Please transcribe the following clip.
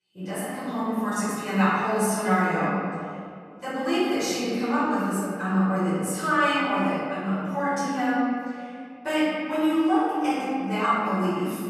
he doesn't come home before 6 p.m., that whole scenario, the belief that she had come up with is I'm not worthy of his time or that I'm not important to him. But when you look at that belief,